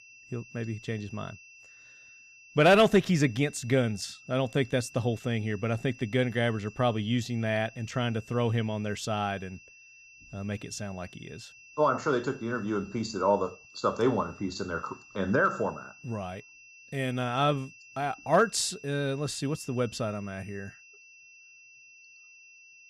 he'll maybe he change his mind but i don't think he's against guns i don't think that's the whole thing here but i think the gun grabbers are probably using that and trying to throw him on their side and uh, make it sound like he is oh i'm sure they took the interview and pieced it all the stuff they wanted pieced in their in their format right and uh, i've uh, arts. Uh, let's see. What's the website I'm at here?